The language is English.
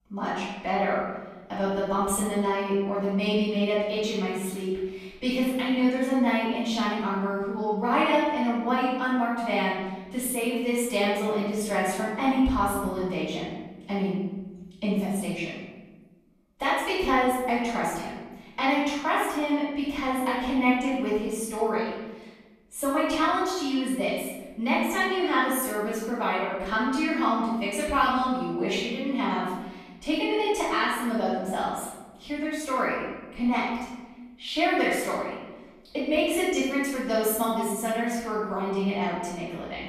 much better about the bumps in the night or the maybe made up itch in my sleep because I know there's a knight in shining armor who will ride up in a white, unmarked van to save this damsel in distress from any possible invasion. I mean, infestation. That's because I trust him. And I trust him because I connected with his story. So, my challenge to you is this. Next time you have a service provider come to your home to fix a problem you wish you didn't have, take a minute to ask them about themselves, hear their story, connect, share their story. It makes a difference for those small business owners who are grinding it out to make a living.